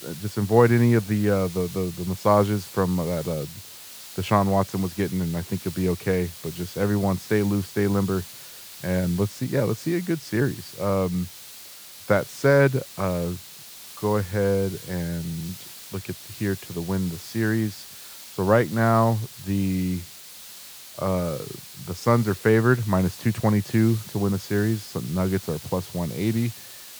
just avoid any of the uh the the, the massages from that uh sean watson was getting and i think it'll be okay but just everyone stay loose stay limber and let's see yeah let's see a good series um, that said uh, go ahead and look at here to the win the series so right now the uh, the Suns are favored minus 222 to win the series so the nuggets are plus 180